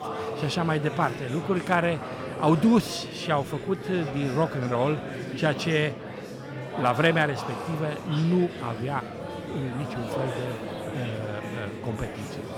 și așa mai departe. Lucruri care au dus și au făcut din rock and roll ceea ce la vremea respectivă nu avea niciun fel de competiție.